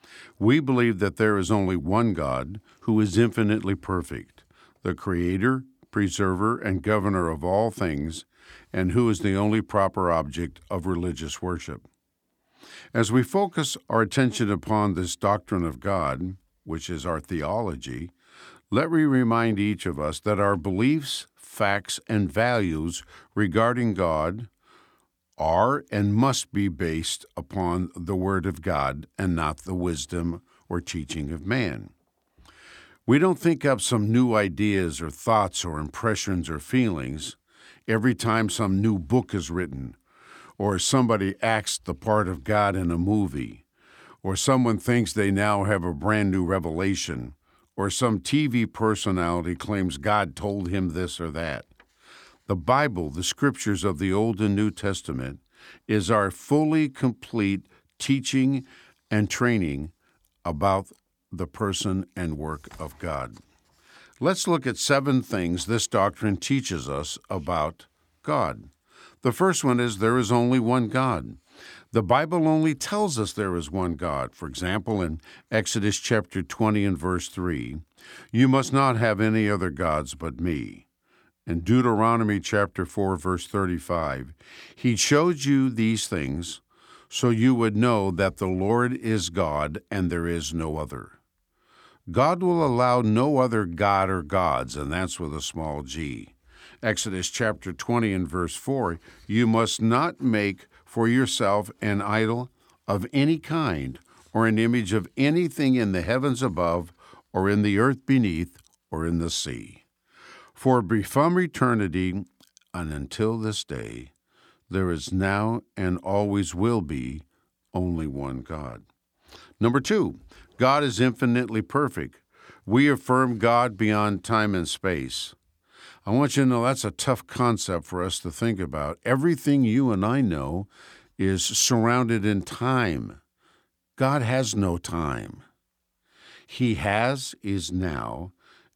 We believe that there is only one God who is infinitely perfect, the creator, preserver, and governor of all things, and who is the only proper object of religious worship. As we focus our attention upon this doctrine of God, which is our theology, let me remind each of us that our beliefs, facts and values regarding God are and must be based upon the word of God and not the wisdom or teaching of man. We don't think up some new ideas or thoughts or impressions or feelings every time some new book is written or somebody acts the part of God in a movie or someone thinks they now have a brand new revelation. Or some TV personality claims God told him this or that. The Bible, the scriptures of the Old and New Testament, is our fully complete teaching and training about the person and work of God. Let's look at seven things this doctrine teaches us about God. The first one is there is only one God. The Bible only tells us there is one God. For example, in Exodus chapter 20 and verse 3, you must not have any other gods but me. In Deuteronomy chapter 4 verse 35, he showed you these things so you would know that the Lord is God and there is no other. God will allow no other God or gods, and that's with a small g. Exodus chapter 20 and verse 4, you must not make for yourself, an idol of any kind, or an image of anything in the heavens above, or in the earth beneath, or in the sea. For from eternity and until this day, there is now and always will be only one God. Number two, God is infinitely perfect. We affirm God beyond time and space. I want you to know that's a tough concept for us to think about. Everything you and I know is surrounded in time. God has no time. He has, is now,